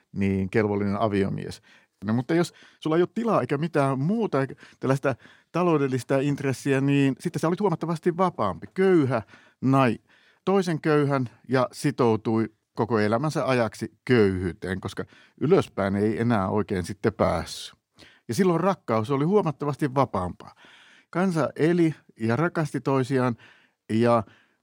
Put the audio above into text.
niin kelvollinen aviomies. No, mutta jos sulla ei ole tilaa eikä mitään muuta, tästä tällaista taloudellista intressiä, niin sitten sä olit huomattavasti vapaampi, köyhä, nai toisen köyhän, ja sitoutui, koko elämänsä ajaksi köyhyyteen, koska ylöspäin ei enää oikein sitten päässyt. Ja silloin rakkaus oli huomattavasti vapaampaa. Kansa eli ja rakasti toisiaan ja